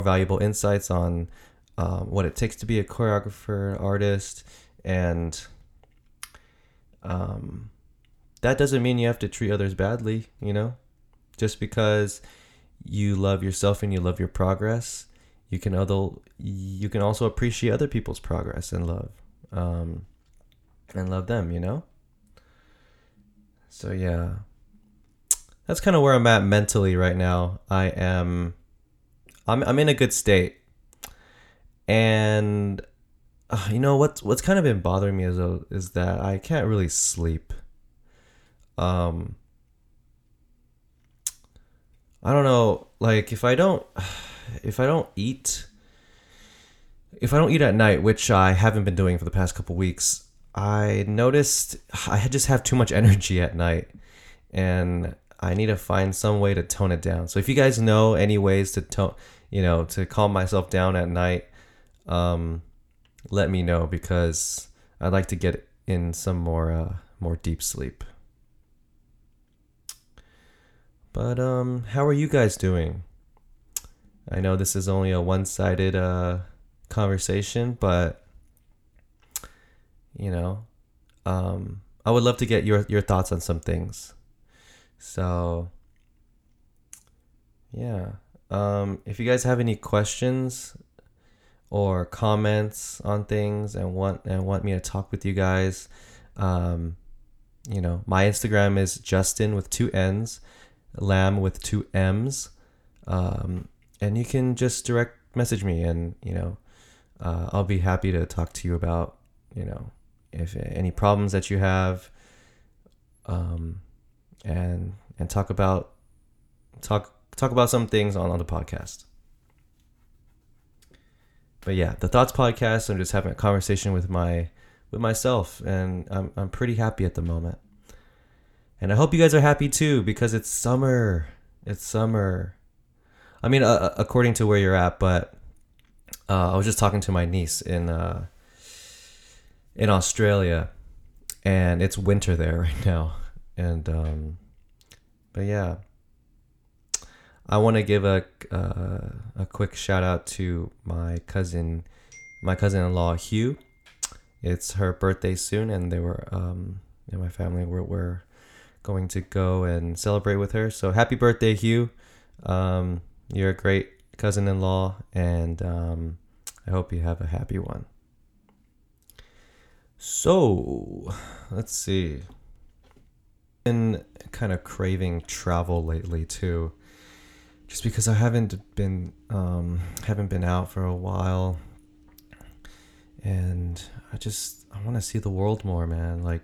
valuable insights on uh, what it takes to be a choreographer, artist, and um that doesn't mean you have to treat others badly, you know? Just because you love yourself and you love your progress, you can other you can also appreciate other people's progress and love. Um and love them, you know. So yeah. That's kind of where I'm at mentally right now. I am I'm I'm in a good state. And you know what's, what's kind of been bothering me is, a, is that i can't really sleep um, i don't know like if i don't if i don't eat if i don't eat at night which i haven't been doing for the past couple weeks i noticed i just have too much energy at night and i need to find some way to tone it down so if you guys know any ways to tone you know to calm myself down at night um let me know because I'd like to get in some more uh, more deep sleep. But um, how are you guys doing? I know this is only a one-sided uh, conversation, but you know, um, I would love to get your your thoughts on some things. So yeah, um, if you guys have any questions or comments on things and want and want me to talk with you guys um you know my instagram is justin with two n's lamb with two m's um and you can just direct message me and you know uh, i'll be happy to talk to you about you know if any problems that you have um and and talk about talk talk about some things on, on the podcast but yeah, the Thoughts Podcast. I'm just having a conversation with my with myself, and I'm I'm pretty happy at the moment. And I hope you guys are happy too, because it's summer. It's summer. I mean, uh, according to where you're at, but uh, I was just talking to my niece in uh, in Australia, and it's winter there right now. And um, but yeah i want to give a, uh, a quick shout out to my cousin my cousin-in-law hugh it's her birthday soon and they were in um, my family were, were going to go and celebrate with her so happy birthday hugh um, you're a great cousin-in-law and um, i hope you have a happy one so let's see I've been kind of craving travel lately too just because I haven't been, um, haven't been out for a while, and I just I want to see the world more, man.